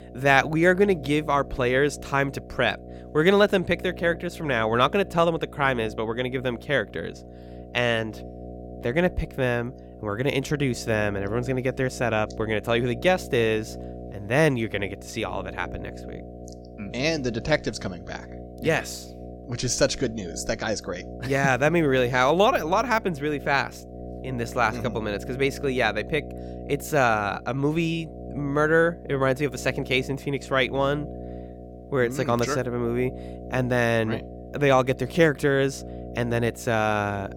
that we are going to give our players time to prep. We're going to let them pick their characters from now. We're not going to tell them what the crime is, but we're going to give them characters. And they're going to pick them, and we're going to introduce them, and everyone's going to get their setup. We're going to tell you who the guest is, and then you're going to get to see all of it happen next week. And the detective's coming back. Yeah. Yes which is such good news. That guy's great. yeah, that may be really how ha- a lot of, a lot happens really fast in this last mm-hmm. couple of minutes cuz basically yeah, they pick it's uh, a movie murder. It reminds me of the second case in Phoenix Wright one where it's mm, like on sure. the set of a movie and then right. they all get their characters and then it's